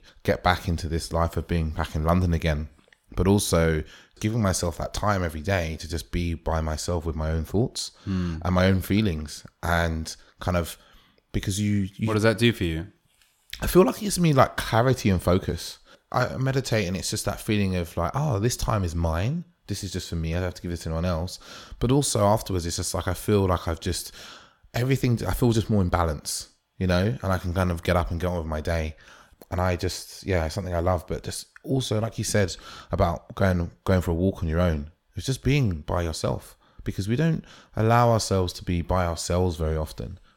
get back into this life of being back in London again. But also Giving myself that time every day to just be by myself with my own thoughts hmm. and my own feelings. And kind of because you, you. What does that do for you? I feel like it gives me really like clarity and focus. I meditate and it's just that feeling of like, oh, this time is mine. This is just for me. I don't have to give this to anyone else. But also afterwards, it's just like I feel like I've just everything, I feel just more in balance, you know, and I can kind of get up and go with my day. And I just, yeah, it's something I love. But just also, like you said about going going for a walk on your own, it's just being by yourself because we don't allow ourselves to be by ourselves very often.